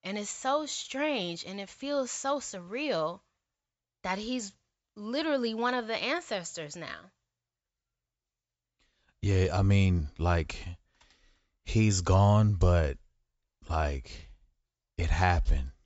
and it's so strange and it feels so surreal that he's literally one of the ancestors now Yeah, I mean, like he's gone but like it happened.